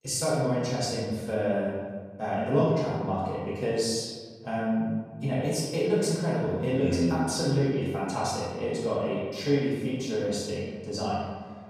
is slightly more interesting for uh, in the longer travel market because um, you know, it's it looks incredible. It looks mm. absolutely fantastic. It's got a truly futuristic design.